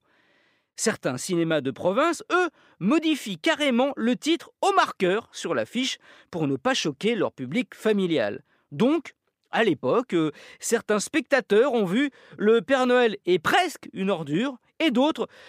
Certains cinémas de province, eux, modifient carrément le titre au marqueur sur l'affiche pour ne pas choquer leur public familial. Donc, à l'époque, euh, certains spectateurs ont vu ⁇ Le Père Noël est presque une ordure ⁇ et d'autres